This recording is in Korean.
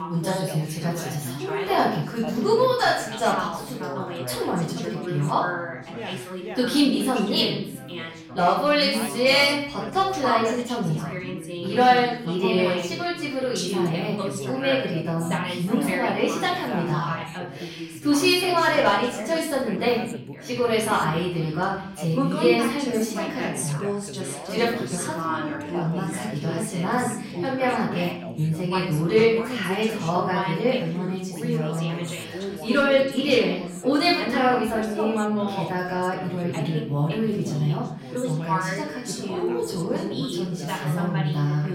문자 주세요. 제가 진짜 성대하게, 그 누구보다 진짜 박수 엄청 많이 쳐드릴게요. 또, 김미선님, 러블릭스의 버터플라이 신청해요. 1월 1일 시골집으로 이사해 꿈에 그리던 귀농 생활을 시작합니다. 도시 생활에 많이 지쳐 있었는데, 시골에서 아이들과 제 2의 삶을 시작하려고요. 두렵기도 하고, 막막하기도 하지만, 현명하게 인생의 노를 잘 저어가기를 응원해주세요. 1월 1일, 오늘부터요, 위선님. 게다가 1월 1일 월요일이잖아요? 뭔가를 시작하기 너무 좋은 2024년입니다.